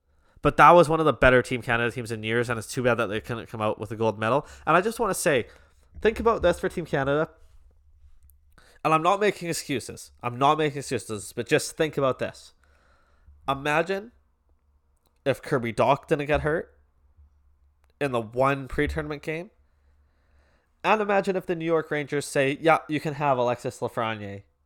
but that was one of the better team canada teams in years and it's too bad that they couldn't come out with a gold medal and i just want to say Think about this for Team Canada, and I'm not making excuses. I'm not making excuses, but just think about this. Imagine if Kirby Doc didn't get hurt in the one pre-tournament game, and imagine if the New York Rangers say, "Yeah, you can have Alexis Lafreniere